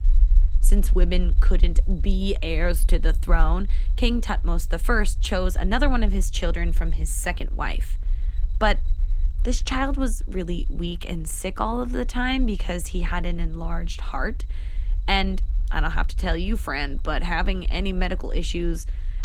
Since women couldn't be heirs to the throne, King Tutmosis I chose another one of his children from his second wife. But this child was really weak and sick all of the time because he had an enlarged heart. And I don't have to tell you, friend, but having any medical issues